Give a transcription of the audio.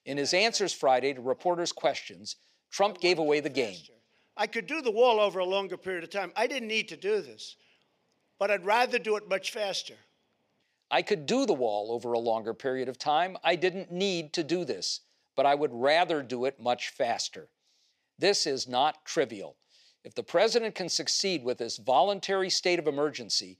In his answers Friday to reporters' questions, Trump gave away the game. I could do the wall over a longer period of time. I didn't need to do this, but I'd rather do it much faster. I could do the wall over a longer period of time. I didn't need to do this, but I would rather do it much faster. This is not trivial. If the president can succeed with this voluntary state of emergency,